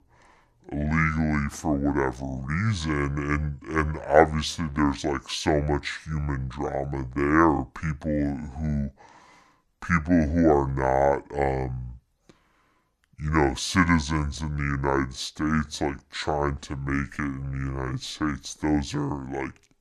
illegally for whatever reason and and obviously there's like so much human drama there people who people who are not um you know, citizens in the United States, like trying to make it in the United States, those are like